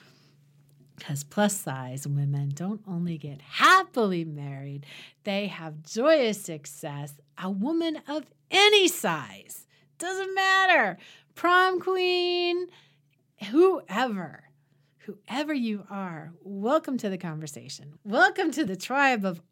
plus size women don't only get happily married, they have joyous success. A woman of any size doesn't matter, prom queen, whoever. Whoever you are, welcome to the conversation. Welcome to the tribe of